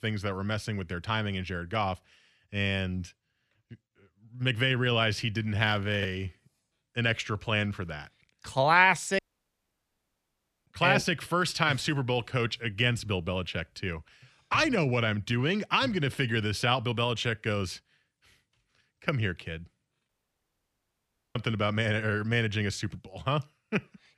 things that were messing with their timing and Jared Goff, and McVay realized he didn't have a an extra plan for that. Classic Classic and- first time Super Bowl coach against Bill Belichick, too. I know what I'm doing. I'm going to figure this out. Bill Belichick goes, Come here, kid. something about man- or managing a Super Bowl, huh?